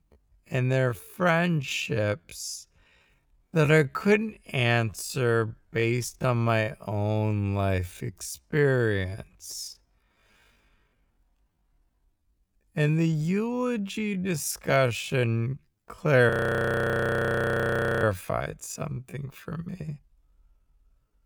and their friendships that I couldn't answer based on my own life experience? And the eulogy discussion clarified something for me.